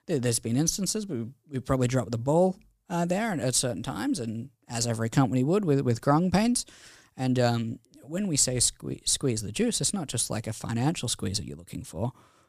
there's been instances we we probably dropped the ball uh, there at certain times, and as every company would with with growing pains, and um. When we say sque- squeeze the juice, it's not just like a financial squeeze that you're looking for.